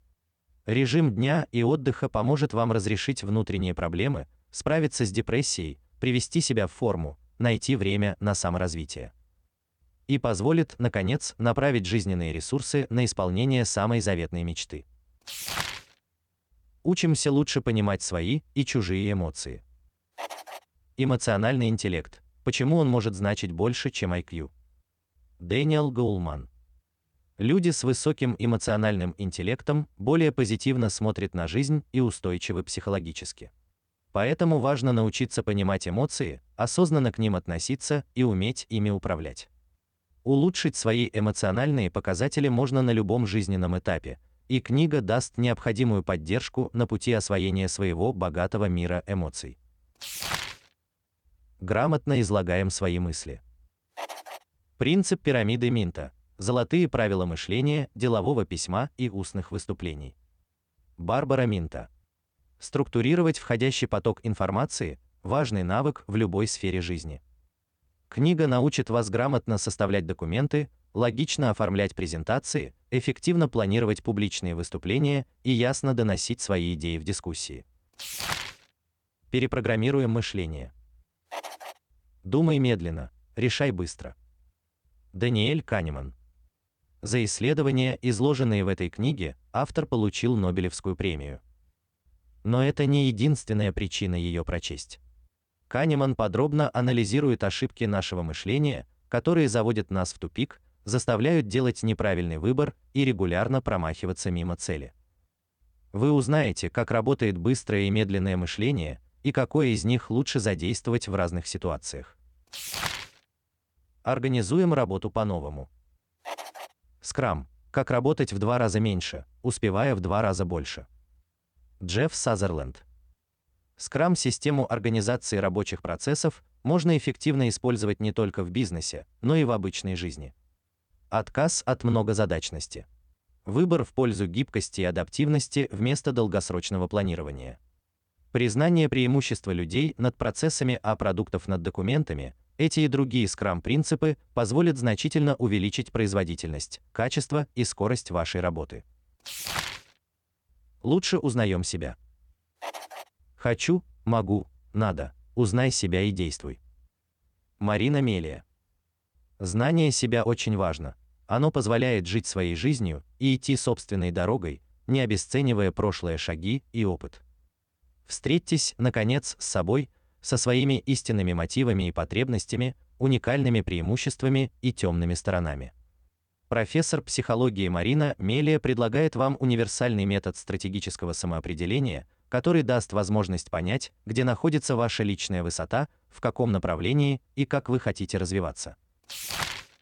Режим дня и отдыха поможет вам разрешить внутренние проблемы, справиться с депрессией, привести себя в форму, найти время на саморазвитие. И позволит, наконец, направить жизненные ресурсы на исполнение самой заветной мечты. Учимся лучше понимать свои и чужие эмоции. Эмоциональный интеллект. Почему он может значить больше, чем IQ? Дэниел Гоулман. Люди с высоким эмоциональным интеллектом более позитивно смотрят на жизнь и устойчивы психологически. Поэтому важно научиться понимать эмоции, осознанно к ним относиться и уметь ими управлять. Улучшить свои эмоциональные показатели можно на любом жизненном этапе, и книга даст необходимую поддержку на пути освоения своего богатого мира эмоций. Грамотно излагаем свои мысли. Принцип пирамиды Минта. Золотые правила мышления, делового письма и устных выступлений. Барбара Минта структурировать входящий поток информации – важный навык в любой сфере жизни. Книга научит вас грамотно составлять документы, логично оформлять презентации, эффективно планировать публичные выступления и ясно доносить свои идеи в дискуссии. Перепрограммируем мышление. Думай медленно, решай быстро. Даниэль Канеман. За исследования, изложенные в этой книге, автор получил Нобелевскую премию но это не единственная причина ее прочесть. Канеман подробно анализирует ошибки нашего мышления, которые заводят нас в тупик, заставляют делать неправильный выбор и регулярно промахиваться мимо цели. Вы узнаете, как работает быстрое и медленное мышление, и какое из них лучше задействовать в разных ситуациях. Организуем работу по-новому. Скрам. Как работать в два раза меньше, успевая в два раза больше. Джефф Сазерленд. Скрам-систему организации рабочих процессов можно эффективно использовать не только в бизнесе, но и в обычной жизни. Отказ от многозадачности. Выбор в пользу гибкости и адаптивности вместо долгосрочного планирования. Признание преимущества людей над процессами, а продуктов над документами. Эти и другие скрам-принципы позволят значительно увеличить производительность, качество и скорость вашей работы. Лучше узнаем себя. ⁇ Хочу, могу, надо, узнай себя и действуй ⁇ Марина Мелия. Знание себя очень важно. Оно позволяет жить своей жизнью и идти собственной дорогой, не обесценивая прошлые шаги и опыт. Встретьтесь, наконец, с собой, со своими истинными мотивами и потребностями, уникальными преимуществами и темными сторонами. Профессор психологии Марина Мелия предлагает вам универсальный метод стратегического самоопределения, который даст возможность понять, где находится ваша личная высота, в каком направлении и как вы хотите развиваться.